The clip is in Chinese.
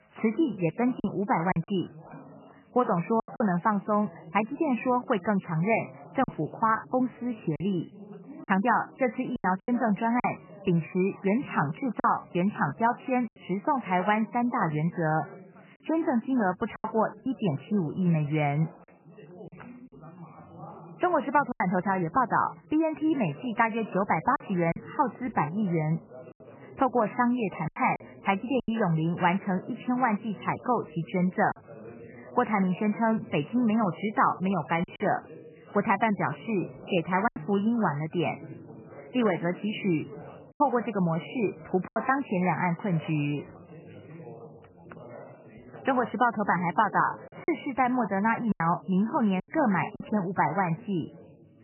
慈济也跟进五百万剂。郭董说不能放松，台积电说会更强韧，政府夸公司协力，强调这次疫苗捐赠专案秉持原厂制造、原厂标签、直送台湾三大原则，捐赠金额不超过一点七五亿美元。中国时报头版头条也报道，B N T 每季大约九百八十元，耗资百亿元。透过商业谈判，台积电与永龄完成一千万季采购及捐赠。郭台铭宣称，北京没有指导，没有干涉。国台办表示，给台湾福音晚了点。立委则期许透过这个模式，突破当前两岸困局。中国时报头版还报道，次世代莫德纳疫苗明后年各买一千五百万剂